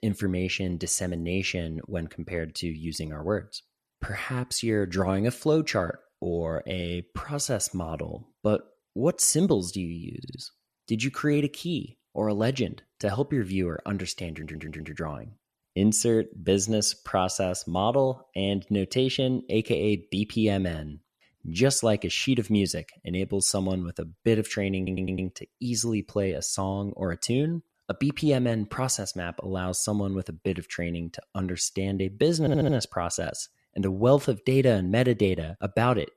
information dissemination when compared to using our words. Perhaps you're drawing a flowchart or a process model, but what symbols do you use? Did you create a key or a legend to help your viewer understand your drawing? Insert business process model and notation, aka BPMN. Just like a sheet of music enables someone with a bit of training to easily play a song or a tune, a BPMN process map allows someone with a bit of training to understand a business process and a wealth of data and metadata about it